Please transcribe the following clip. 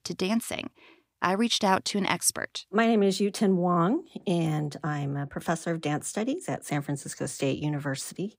to dancing? I reached out to an expert. My name is Yutin Wong, and I'm a professor of dance studies at San Francisco State University.